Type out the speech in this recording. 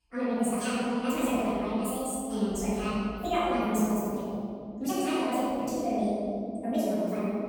I'm going to make this stuff happen. And that's when I started to like write essays and sort of have figure out what my voice was politically, which at the time like wasn't particularly original, if I'm,